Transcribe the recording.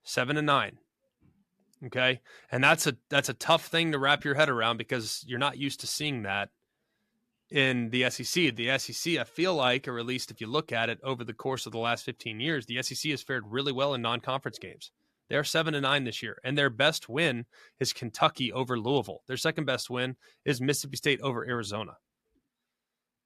Okay, and that's a, that's a tough thing to wrap your head around because you're not used to seeing that in the SEC. The SEC, I feel like, or at least if you look at it over the course of the last fifteen years, the SEC has fared really well in non-conference games. They're seven to nine this year, and their best win is Kentucky over Louisville. Their second best win is Mississippi State over Arizona.